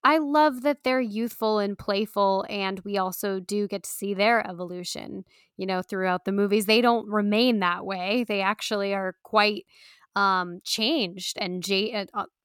I love that they're youthful and playful and we also do get to see their evolution, you know, throughout the movies. They don't remain that way. They actually are quite um changed and j- uh,